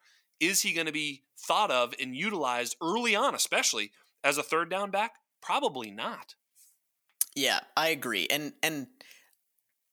Is he going to be thought of and utilized early on especially as a third down back? Probably not. Yeah, I agree. And and